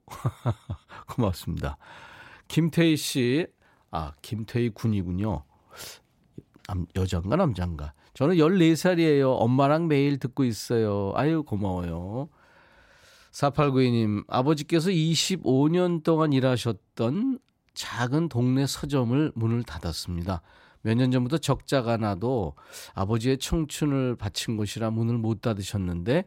고맙습니다. 김태희 씨. 아, 김태희 군이군요. 여장가, 남장가. 저는 14살이에요. 엄마랑 매일 듣고 있어요. 아유, 고마워요. 489이님, 아버지께서 25년 동안 일하셨던 작은 동네 서점을 문을 닫았습니다. 몇년 전부터 적자가 나도 아버지의 청춘을 바친 곳이라 문을 못 닫으셨는데,